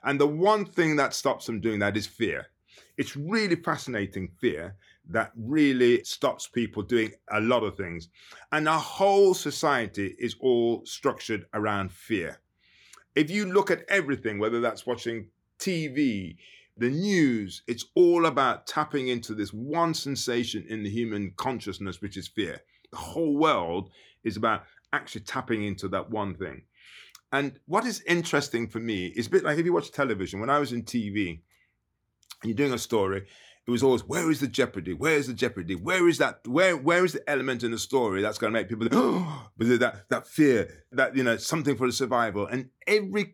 And the one thing that stops them doing that is fear. It's really fascinating, fear that really stops people doing a lot of things. And our whole society is all structured around fear if you look at everything whether that's watching tv the news it's all about tapping into this one sensation in the human consciousness which is fear the whole world is about actually tapping into that one thing and what is interesting for me is a bit like if you watch television when i was in tv and you're doing a story it was always, where is the jeopardy? Where is the jeopardy? Where is that? Where, where is the element in the story that's going to make people, think, oh, but that, that fear, that, you know, something for the survival? And every